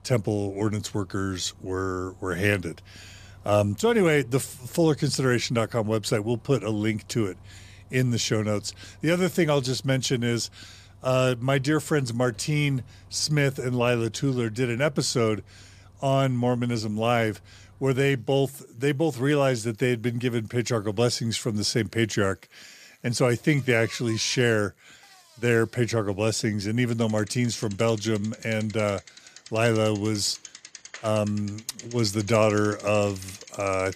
temple ordinance workers were were handed. Um, so, anyway, the fullerconsideration.com website, we'll put a link to it in the show notes. The other thing I'll just mention is. Uh, my dear friends, Martine Smith and Lila Tuller did an episode on Mormonism Live, where they both they both realized that they had been given patriarchal blessings from the same patriarch, and so I think they actually share their patriarchal blessings. And even though Martine's from Belgium and uh, Lila was um, was the daughter of